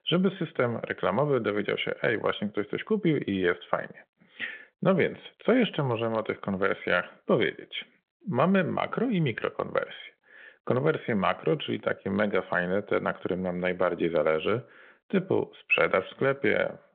żeby system reklamowy dowiedział się, ej, właśnie ktoś coś kupił i jest fajnie. No więc, co jeszcze możemy o tych konwersjach powiedzieć? Mamy makro i mikrokonwersje. Konwersje makro, czyli takie mega fajne, te na którym nam najbardziej zależy, typu sprzedaż w sklepie,